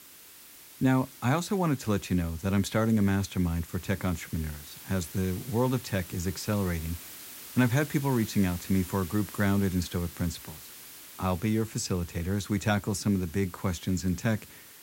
Now, I also wanted to let you know that I'm starting a mastermind for tech entrepreneurs as the world of tech is accelerating, and I've had people reaching out to me for a group grounded in Stoic principles. I'll be your facilitator as we tackle some of the big questions in tech